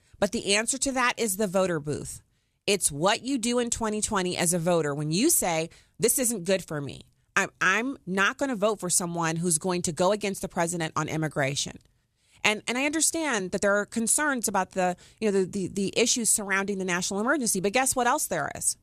But the answer to that is the voter booth. It's what you do in 2020 as a voter when you say, "This isn't good for me. I'm, I'm not going to vote for someone who's going to go against the president on immigration." And, and I understand that there are concerns about the, you know, the, the the issues surrounding the national emergency, but guess what else there is